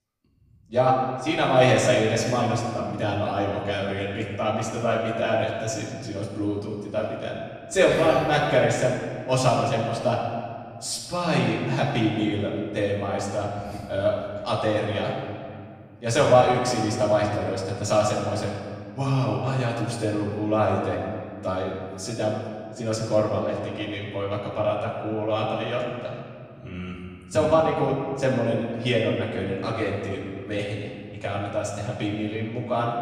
Ja siinä vaiheessa ei edes mainosteta mitään aivokäyrien mittaamista tai mitään, että siinä olisi Bluetooth tai mitään. Se on vaan mäkkärissä osana semmoista Spy Happy Meal teemaista ateriaa. Ja se on vain yksi niistä vaihtoehdoista, että saa semmoisen Wow ajatusten lukulaite, tai sitä, siinä on se korvallehtikin niin voi vaikka parata kuuloa tai jotain. Mm. Se on mm. vaan niinku semmoinen hienon näköinen agenttivehje, mikä annetaan sitten Happy Mealin mukaan.